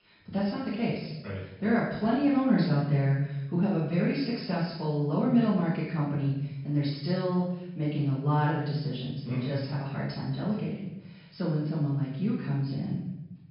but that's not the case. Right. There are plenty of owners out there who have a very successful lower middle market company and they're still making a lot of the decisions. They mm-hmm. just have a hard time delegating. So when someone like you comes in